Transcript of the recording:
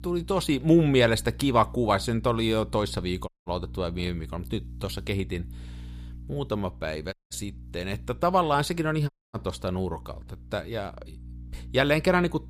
tuli tosi mun mielestä kiva kuva. Sen oli jo toissa viikolla otettu viime mutta nyt tuossa kehitin. Muutama päivä sitten, että tavallaan sekin on ihan tuosta nurkalta, että, ja Jälleen kerran niin kuin